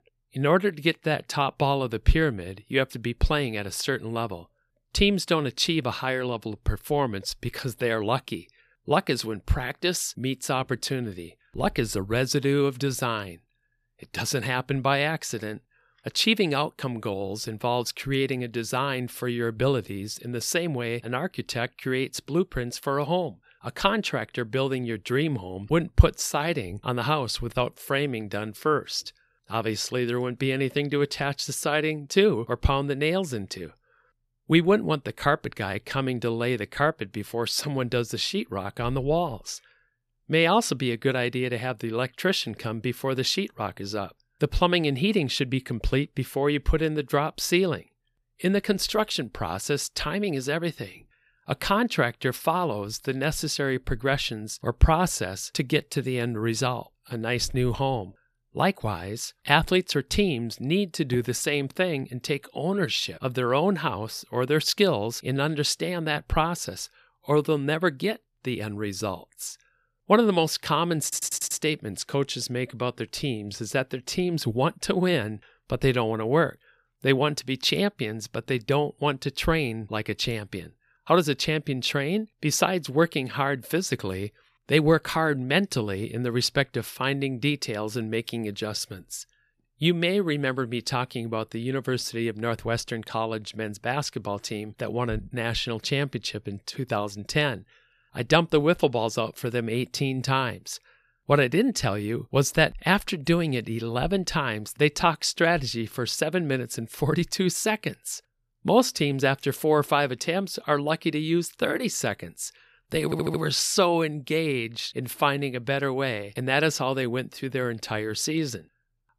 In order to get that top ball of the pyramid, you have to be playing at a certain level. Teams don't achieve a higher level of performance because they are lucky. Luck is when practice meets opportunity, luck is the residue of design, it doesn't happen by accident achieving outcome goals involves creating a design for your abilities in the same way an architect creates blueprints for a home a contractor building your dream home wouldn't put siding on the house without framing done first obviously there wouldn't be anything to attach the siding to or pound the nails into we wouldn't want the carpet guy coming to lay the carpet before someone does the sheetrock on the walls it may also be a good idea to have the electrician come before the sheetrock is up the plumbing and heating should be complete before you put in the drop ceiling. In the construction process, timing is everything. A contractor follows the necessary progressions or process to get to the end result a nice new home. Likewise, athletes or teams need to do the same thing and take ownership of their own house or their skills and understand that process, or they'll never get the end results. One of the most common statements coaches make about their teams is that their teams want to win, but they don't want to work. They want to be champions, but they don't want to train like a champion. How does a champion train? Besides working hard physically, they work hard mentally in the respect of finding details and making adjustments. You may remember me talking about the University of Northwestern College men's basketball team that won a national championship in 2010. I dumped the wiffle balls out for them 18 times. What I didn't tell you was that after doing it 11 times, they talked strategy for 7 minutes and 42 seconds. Most teams, after four or five attempts, are lucky to use 30 seconds. They were so engaged in finding a better way, and that is how they went through their entire season.